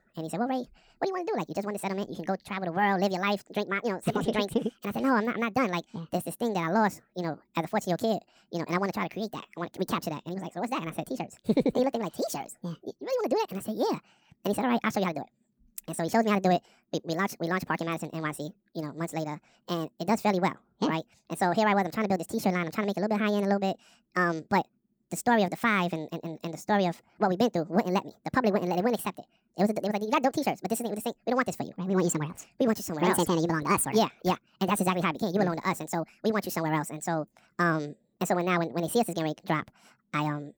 And he said, Well, Ray, what do you want to do? Like, you just won the settlement. You can go travel the world, live your life, drink, my, you know, sip on some drinks. And I said, no, I'm not. I'm not done. Like, yeah. there's this thing that I lost, you know, as a 14 year old kid, you know, and I want to try to create that. I want to recapture that. And he was like, so what's that? And I said, T-shirts. and he looked at me like, T-shirts? Yeah. You, you really want to do that? And I said, yeah. And he said, all right, I'll show you how to do it. And so he shows me how to do it we we launched we launched park in madison nyc you know months later and it does fairly well yeah. right and so here I was I'm trying to build this t-shirt line I'm trying to make it a little bit high end a little bit um, but the story of the five and, and, and, and the story of what we've been through wouldn't let me the public wouldn't let they wouldn't accept it it was they was like D- you got dope t-shirts but this isn't we don't want this for you right we want you somewhere else we want you somewhere right else in santana you belong to us sort of yeah yeah. And that's exactly how it became. You belong mm-hmm. to us. And so we want you somewhere else. And so um and so when now when when they see us as getting ready to drop, I um